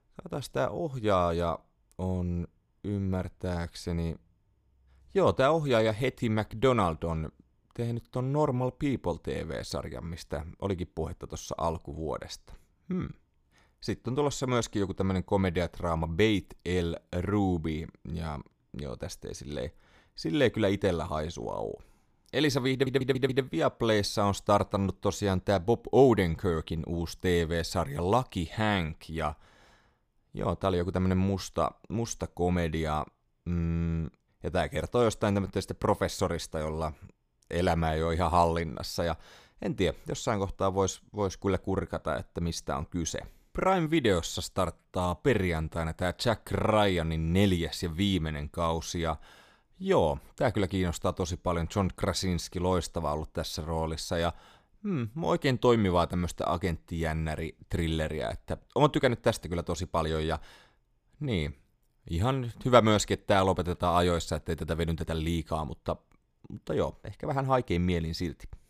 katsotaan sitä ohjaajaa on ymmärtääkseni... Joo, tämä ohjaaja heti McDonald on tehnyt ton Normal People TV-sarjan, mistä olikin puhetta tuossa alkuvuodesta. Hmm. Sitten on tulossa myöskin joku tämmöinen komediatraama Bait El Ruby, ja joo, tästä ei silleen, silleen kyllä itellä haisua ole. Elisa Vihde Viaplayssa on startannut tosiaan tämä Bob Odenkirkin uusi TV-sarja Lucky Hank, ja Joo, tää oli joku tämmönen musta, musta komedia. Mm, ja tää kertoo jostain tämmöistä professorista, jolla elämä ei ole ihan hallinnassa. Ja en tiedä, jossain kohtaa voisi vois kyllä kurkata, että mistä on kyse. Prime Videossa starttaa perjantaina tämä Jack Ryanin neljäs ja viimeinen kausi. Ja... joo, tämä kyllä kiinnostaa tosi paljon. John Krasinski loistava ollut tässä roolissa. Ja Hmm, oikein toimivaa tämmöistä agenttijännäri trilleriä että olen tykännyt tästä kyllä tosi paljon. Ja, niin, ihan hyvä myöskin, että tämä lopetetaan ajoissa, ettei tätä vedyn tätä liikaa, mutta, mutta joo, ehkä vähän haikein mielin silti.